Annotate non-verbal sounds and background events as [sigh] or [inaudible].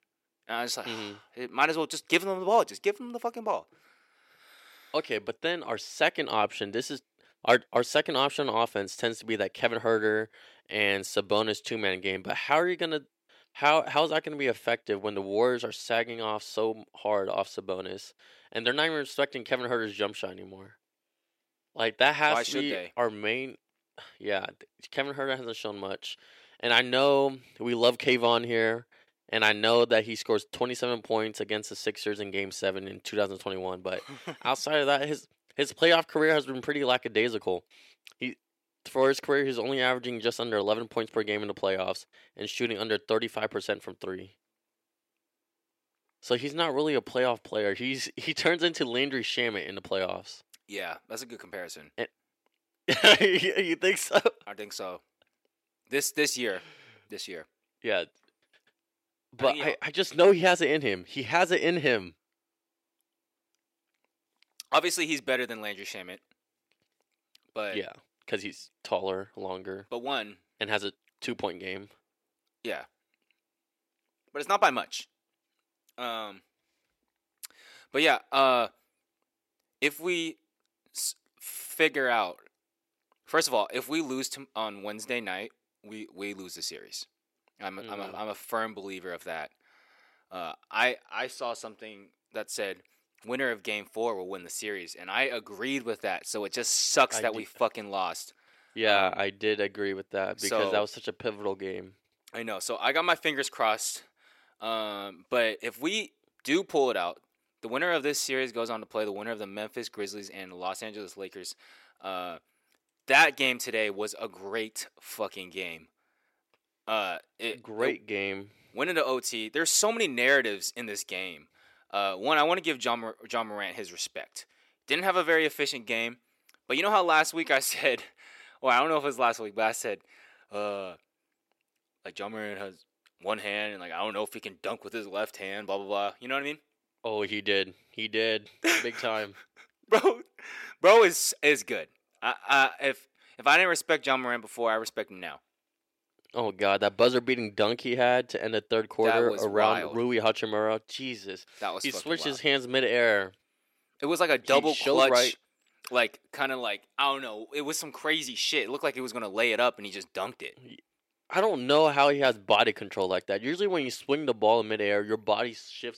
like, mm-hmm. it might as well just give them the ball. Just give them the fucking ball. Okay, but then our second option. This is our our second option on offense tends to be that Kevin Herter – And Sabonis two-man game, but how are you gonna how how is that gonna be effective when the Warriors are sagging off so hard off Sabonis and they're not even respecting Kevin Herter's jump shot anymore? Like that has to be our main yeah, Kevin Herter hasn't shown much. And I know we love Kayvon here, and I know that he scores 27 points against the Sixers in game seven in 2021, but [laughs] outside of that, his his playoff career has been pretty lackadaisical. For his career, he's only averaging just under eleven points per game in the playoffs and shooting under thirty-five percent from three. So he's not really a playoff player. He's he turns into Landry Shamit in the playoffs. Yeah, that's a good comparison. And, [laughs] you think so? I think so. This this year, this year. Yeah, but I, yeah. I just know he has it in him. He has it in him. Obviously, he's better than Landry Shamit, but yeah. Because he's taller longer but one and has a two-point game yeah but it's not by much um but yeah uh if we s- figure out first of all if we lose t- on wednesday night we we lose the series i'm, mm-hmm. I'm, a, I'm a firm believer of that uh, i i saw something that said winner of game four will win the series and i agreed with that so it just sucks I that did. we fucking lost yeah um, i did agree with that because so, that was such a pivotal game i know so i got my fingers crossed um, but if we do pull it out the winner of this series goes on to play the winner of the memphis grizzlies and the los angeles lakers Uh that game today was a great fucking game uh it, great game it went into ot there's so many narratives in this game uh, one, I want to give John John Morant his respect. Didn't have a very efficient game, but you know how last week I said, "Well, I don't know if it was last week, but I said, uh like John Morant has one hand, and like I don't know if he can dunk with his left hand." Blah blah blah. You know what I mean? Oh, he did. He did big time, [laughs] bro. Bro is is good. I, I, if if I didn't respect John Morant before, I respect him now oh god that buzzer beating dunk he had to end the third quarter around wild. rui hachimura jesus that was he switched wild. his hands midair it was like a double he clutch. Right. like kind of like i don't know it was some crazy shit it looked like he was gonna lay it up and he just dunked it i don't know how he has body control like that usually when you swing the ball in midair your body